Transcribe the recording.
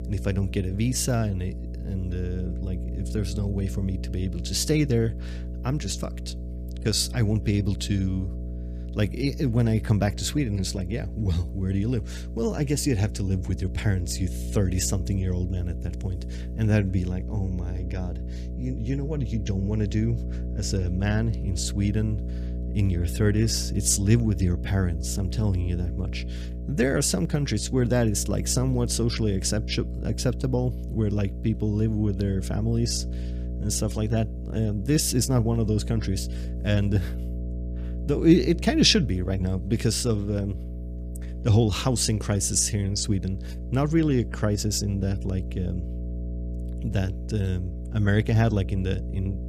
And if I don't get a visa and a, and uh, like if there's no way for me to be able to stay there, I'm just fucked because I won't be able to like when i come back to sweden it's like yeah well where do you live well i guess you'd have to live with your parents you 30 something year old man at that point and that'd be like oh my god you, you know what you don't want to do as a man in sweden in your 30s it's live with your parents i'm telling you that much there are some countries where that is like somewhat socially accept- acceptable where like people live with their families and stuff like that and this is not one of those countries and it kind of should be right now because of um, the whole housing crisis here in Sweden. Not really a crisis in that like um, that um, America had, like in the in two thousand